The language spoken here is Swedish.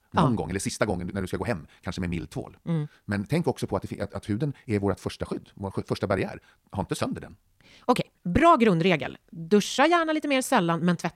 någon Aha. gång eller sista gången när du ska gå hem, kanske med mild tvål. Mm. Men tänk också på att, det, att, att huden är vårt första skydd, vår första barriär. Ha inte sönder den. Okej, okay. bra grundregel. Duscha gärna lite mer sällan, men